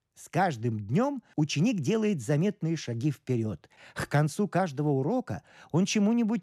С каждым днем ученик делает заметные шаги вперед. К концу каждого урока он